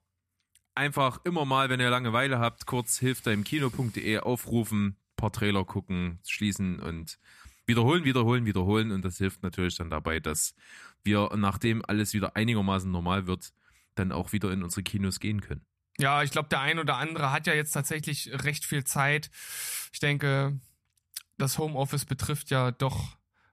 Einfach immer mal, wenn ihr Langeweile habt, kurz hilft da im aufrufen, paar Trailer gucken, schließen und wiederholen, wiederholen, wiederholen und das hilft natürlich dann dabei, dass wir nachdem alles wieder einigermaßen normal wird, dann auch wieder in unsere Kinos gehen können. Ja, ich glaube, der ein oder andere hat ja jetzt tatsächlich recht viel Zeit. Ich denke, das Homeoffice betrifft ja doch